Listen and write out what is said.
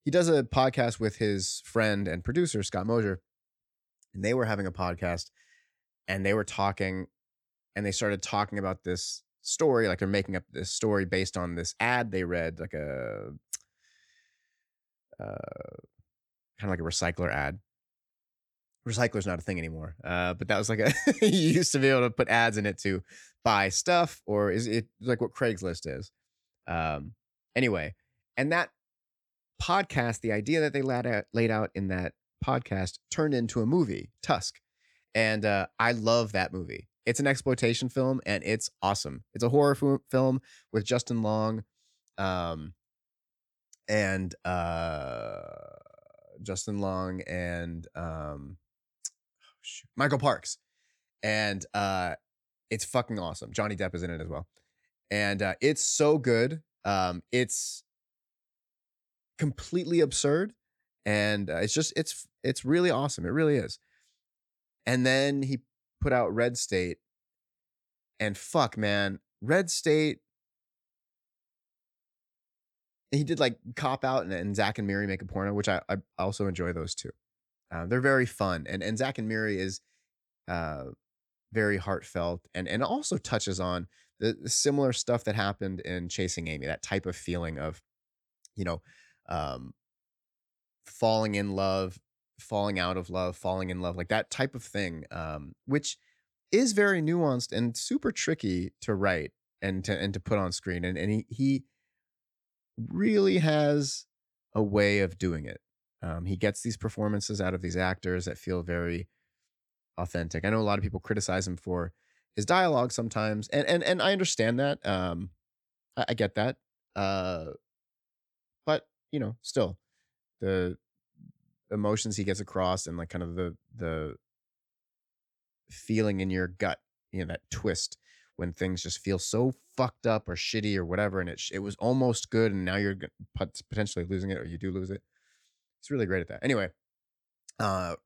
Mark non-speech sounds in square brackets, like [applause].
He does a podcast with his friend and producer, Scott Mosier. And they were having a podcast and they were talking and they started talking about this story, like they're making up this story based on this ad they read, like a uh, kind of like a recycler ad. Recycler is not a thing anymore. Uh, but that was like a, [laughs] you used to be able to put ads in it to buy stuff, or is it like what Craigslist is? Um anyway, and that podcast, the idea that they laid out, laid out in that podcast, turned into a movie, Tusk. And uh I love that movie. It's an exploitation film and it's awesome. It's a horror f- film with Justin Long, um, and uh Justin Long and um oh shoot, Michael Parks. And uh it's fucking awesome. Johnny Depp is in it as well. And uh, it's so good. Um, it's completely absurd, and uh, it's just it's it's really awesome. It really is. And then he put out Red State, and fuck man, Red State. He did like cop out, and, and Zach and Miri make a porno, which I, I also enjoy those too. Uh, they're very fun, and and Zach and Miri is, uh. Very heartfelt, and and also touches on the, the similar stuff that happened in Chasing Amy. That type of feeling of you know um, falling in love, falling out of love, falling in love like that type of thing, um, which is very nuanced and super tricky to write and to and to put on screen. And, and he he really has a way of doing it. Um, he gets these performances out of these actors that feel very authentic. I know a lot of people criticize him for his dialogue sometimes and and and I understand that. Um I, I get that. Uh but, you know, still the emotions he gets across and like kind of the the feeling in your gut, you know, that twist when things just feel so fucked up or shitty or whatever and it it was almost good and now you're potentially losing it or you do lose it. It's really great at that. Anyway, uh